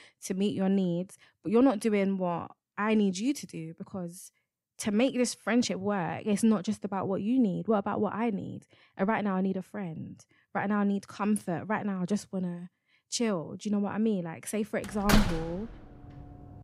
to meet your needs, but you're not doing what I need you to do because to make this friendship work it's not just about what you need what well, about what i need and right now i need a friend right now i need comfort right now i just want to chill do you know what i mean like say for example